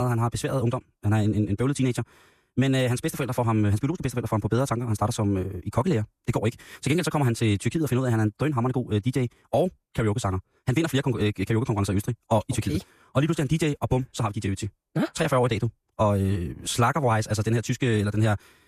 han har besværet ungdom. Han er en, en, en bøvlet teenager. Men øh, hans bedsteforældre får ham, øh, hans biologiske bedsteforældre får ham på bedre tanker, og han starter som øh, i kokkelærer det går ikke. Til gengæld, så kommer han til Tyrkiet og finder ud af, at han er en drønhamrende god øh, DJ og karaoke-sanger. Han vinder flere konkur- øh, karaoke-konkurrencer i Østrig og i Tyrkiet. Okay. Og lige pludselig er han DJ, og bum, så har vi DJ Uti. til. 43 år i dag, du. Og øh, Slug Wise, altså den her tyske, eller den her